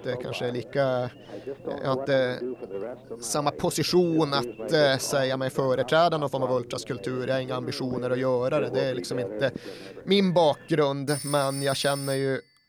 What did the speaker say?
kanske är lika jag har inte samma position att säga mig företrädande av form av ultras kultur. jag har inga ambitioner att göra det det är liksom inte min bakgrund men jag känner ju